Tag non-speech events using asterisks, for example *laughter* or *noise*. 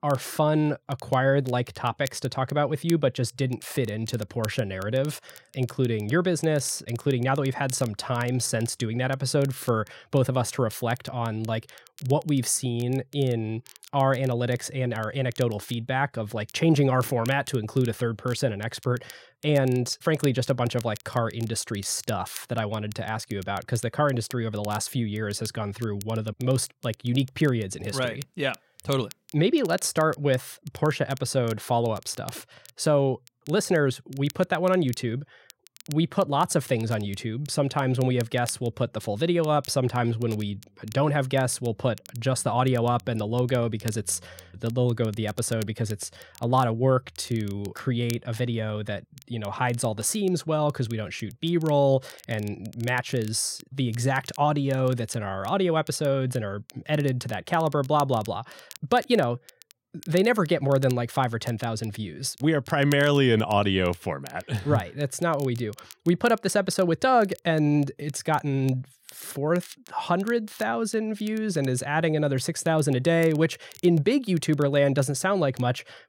are fun acquired like topics to talk about with you, but just didn't fit into the Porsche narrative, including your business, including now that we've had some time since doing that episode for both of us to reflect on like what we've seen in our analytics and our anecdotal feedback of like changing our format to include a third person, an expert, and frankly, just a bunch of like car industry stuff that I wanted to ask you about. Cause the car industry over the last few years has gone through one of the most like unique periods in history. Right. Yeah. Totally. Maybe let's start with Porsche episode follow up stuff. So, listeners, we put that one on YouTube we put lots of things on youtube sometimes when we have guests we'll put the full video up sometimes when we don't have guests we'll put just the audio up and the logo because it's the logo of the episode because it's a lot of work to create a video that you know hides all the seams well because we don't shoot b-roll and matches the exact audio that's in our audio episodes and are edited to that caliber blah blah blah but you know they never get more than like five or 10,000 views. We are primarily an audio format. *laughs* right. That's not what we do. We put up this episode with Doug, and it's gotten. 400,000 views and is adding another 6,000 a day, which in big YouTuber land doesn't sound like much.